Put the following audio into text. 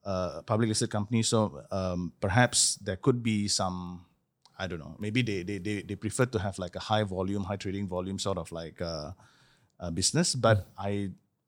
public listed company. So um, perhaps there could be some. I don't know. Maybe they they, they they prefer to have like a high volume, high trading volume sort of like a, a business. But